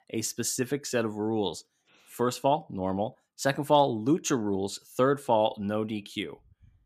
a specific set of rules. First fall, normal. Second fall, lucha rules. Third fall, no DQ.